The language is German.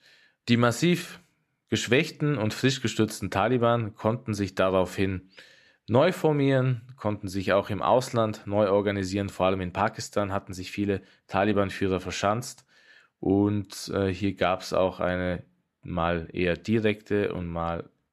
Die massiv geschwächten und frisch gestürzten Taliban konnten sich daraufhin. Neu formieren, konnten sich auch im Ausland neu organisieren. Vor allem in Pakistan hatten sich viele Taliban-Führer verschanzt. Und äh, hier gab es auch eine mal eher direkte und mal